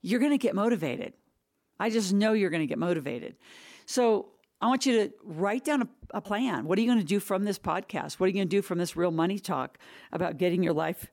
you're going to get motivated. I just know you're going to get motivated. So I want you to write down a plan. What are you going to do from this podcast? What are you going to do from this real money talk about getting your life